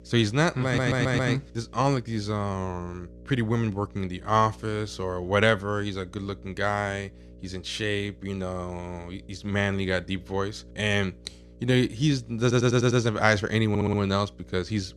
So he's not mm-hmm. like there's all like these um pretty women working in the office or whatever. He's a good looking guy. He's in shape, you know, he's manly, got deep voice. And you know, he doesn't have eyes for anyone else because he's